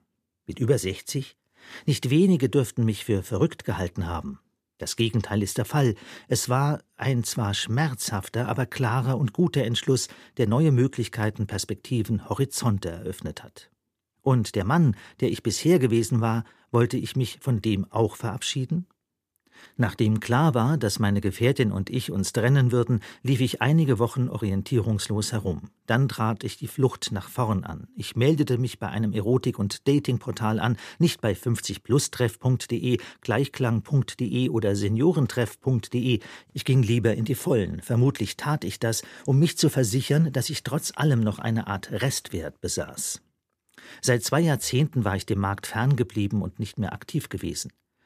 Mit über sechzig? Nicht wenige dürften mich für verrückt gehalten haben. Das Gegenteil ist der Fall, es war ein zwar schmerzhafter, aber klarer und guter Entschluss, der neue Möglichkeiten, Perspektiven, Horizonte eröffnet hat. Und der Mann, der ich bisher gewesen war, wollte ich mich von dem auch verabschieden? Nachdem klar war, dass meine Gefährtin und ich uns trennen würden, lief ich einige Wochen orientierungslos herum. Dann trat ich die Flucht nach Vorn an. Ich meldete mich bei einem Erotik- und Datingportal an, nicht bei 50plustreff.de, gleichklang.de oder Seniorentreff.de. Ich ging lieber in die Vollen. Vermutlich tat ich das, um mich zu versichern, dass ich trotz allem noch eine Art Restwert besaß. Seit zwei Jahrzehnten war ich dem Markt ferngeblieben und nicht mehr aktiv gewesen.